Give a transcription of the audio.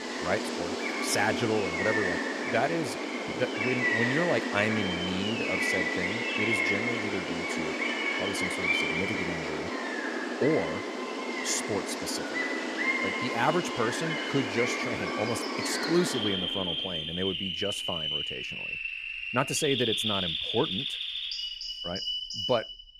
right or sagittal or whatever like that is that when when you're like i'm in need of said thing it is generally either due to probably some sort of significant injury or sports specific right the average person could just train almost exclusively in the frontal plane and they would be just fine rotationally not to say that it's not important right but